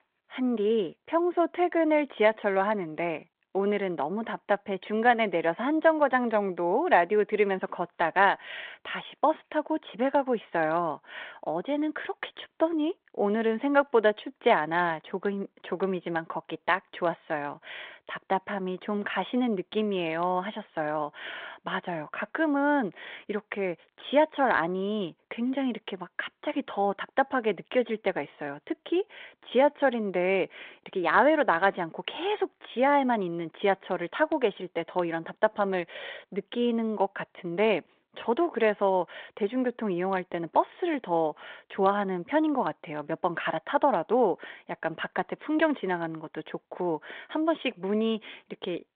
한디 평소 퇴근을 지하철로 하는데 오늘은 너무 답답해 중간에 내려서 한 정거장 정도 라디오 들으면서 걷다가 다시 버스 타고 집에 가고 있어요. 어제는 그렇게 춥더니. 오늘은 생각보다 춥지 않아 조금, 조금이지만 걷기 딱 좋았어요. 답답함이 좀 가시는 느낌이에요. 하셨어요. 맞아요. 가끔은 이렇게 지하철 안이 굉장히 이렇게 막 갑자기 더 답답하게 느껴질 때가 있어요. 특히 지하철인데 이렇게 야외로 나가지 않고 계속 지하에만 있는 지하철을 타고 계실 때더 이런 답답함을 느끼는 것 같은데 저도 그래서 대중교통 이용할 때는 버스를 더 좋아하는 편인 것 같아요. 몇번 갈아타더라도 약간 바깥에 풍경 지나가는 것도 좋고, 한 번씩 문이 이렇게